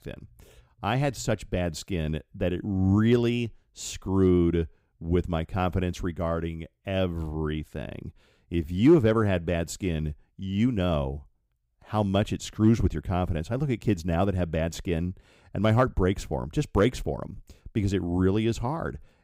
then. I had such bad skin that it really screwed with my confidence regarding everything if you have ever had bad skin you know how much it screws with your confidence i look at kids now that have bad skin and my heart breaks for them just breaks for them because it really is hard